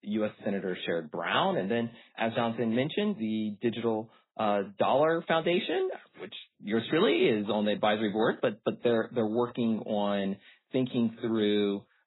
u s. Senator Sherrod Brown. And then, as Jonathan mentioned, the digital, uh, dollar Foundation, which yours really is on the advisory board, but but they're they're working on thinking through